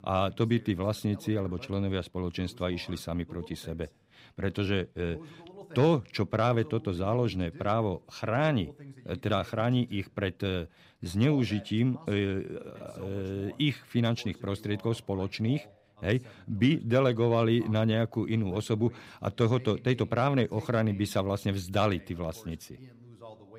A to by tí vlastníci alebo členovia spoločenstva išli sami proti sebe. Pretože to, čo práve toto záložné právo chráni, teda chráni ich pred zneužitím ich finančných prostriedkov spoločných, Hej, by delegovali na nejakú inú osobu a tohoto, tejto právnej ochrany by sa vlastne vzdali tí vlastníci.